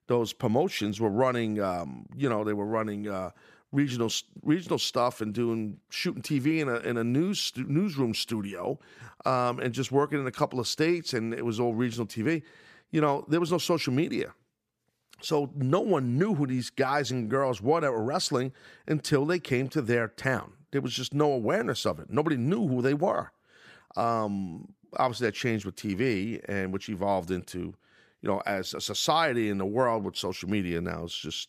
those promotions were running um, you know they were running uh, regional, regional stuff and doing shooting tv in a, in a news, newsroom studio um, and just working in a couple of states and it was all regional tv you know there was no social media so no one knew who these guys and girls were that were wrestling until they came to their town there was just no awareness of it nobody knew who they were um, obviously that changed with tv and which evolved into you know as a society in the world with social media now it's just